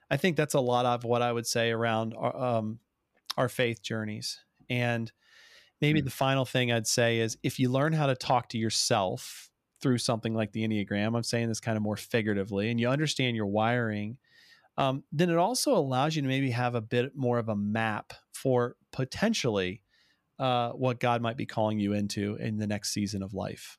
i think that's a lot of what i would say around our um our faith journeys and Maybe Mm. the final thing I'd say is if you learn how to talk to yourself through something like the Enneagram, I'm saying this kind of more figuratively, and you understand your wiring, um, then it also allows you to maybe have a bit more of a map for potentially uh, what God might be calling you into in the next season of life.